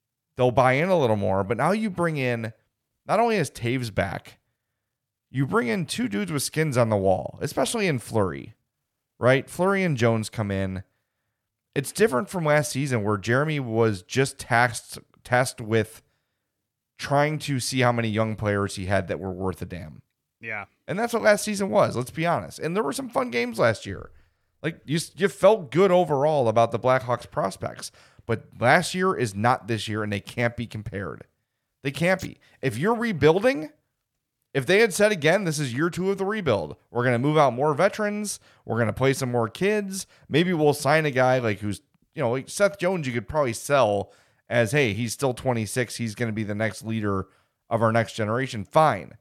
they'll buy in a little more. But now you bring in, not only is Taves back, you bring in two dudes with skins on the wall, especially in Flurry, right? Flurry and Jones come in. It's different from last season where Jeremy was just tasked, tasked with trying to see how many young players he had that were worth a damn. Yeah. And that's what last season was, let's be honest. And there were some fun games last year. Like you, you felt good overall about the Blackhawks prospects, but last year is not this year and they can't be compared. They can't be. If you're rebuilding, if they had said again, this is year two of the rebuild, we're going to move out more veterans, we're going to play some more kids. Maybe we'll sign a guy like who's, you know, like Seth Jones, you could probably sell as, hey, he's still 26. He's going to be the next leader of our next generation. Fine.